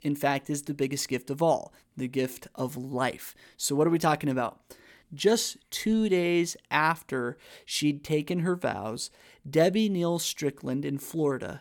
in fact, is the biggest gift of all the gift of life. So, what are we talking about? Just two days after she'd taken her vows, Debbie Neal Strickland in Florida